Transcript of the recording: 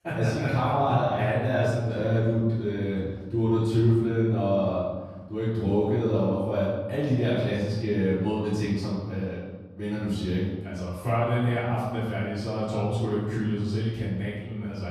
af sine kammerater, at han er sådan, at du, øh, du er under tøflen, og du er ikke drukket, og hvorfor er det? alle de der klassiske modne ting, som øh venner nu siger, ikke? Altså, før den her aften er færdig, så er Torben skulle da kyle sig selv i kanalen, altså.